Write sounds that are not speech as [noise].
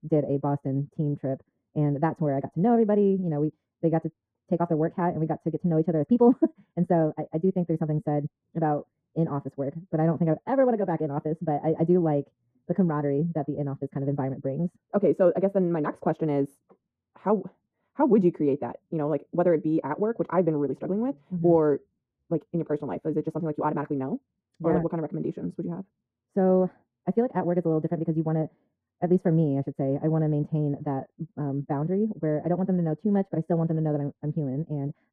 did a Boston team trip, and that's where I got to know everybody. You know, we they got to take off their work hat, and we got to get to know each other as people. [laughs] and so, I I do think there's something said about in office work, but I don't think I would ever want to go back in office. But I I do like the camaraderie that the in office kind of environment brings. Okay, so I guess then my next question is how how would you create that? You know, like whether it be at work, which I've been really struggling with, mm-hmm. or like in your personal life. Is it just something like you automatically know yeah. or like what kind of recommendations would you have? So, I feel like at work is a little different because you want to at least for me, I should say, I want to maintain that um, boundary where I don't want them to know too much, but I still want them to know that I'm, I'm human and